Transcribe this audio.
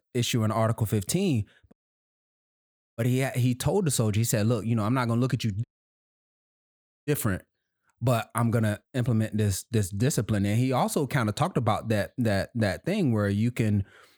issue an article 15, but he had he told the soldier, he said, look, you know, I'm not gonna look at you different, but I'm gonna implement this this discipline. And he also kind of talked about that, that, that thing where you can